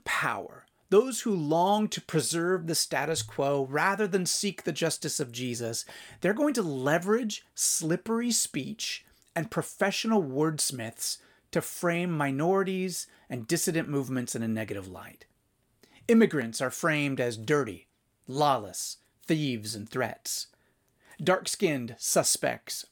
power. Those who long to preserve the status quo rather than seek the justice of Jesus, they're going to leverage slippery speech and professional wordsmiths to frame minorities and dissident movements in a negative light. Immigrants are framed as dirty, lawless, thieves, and threats. Dark skinned suspects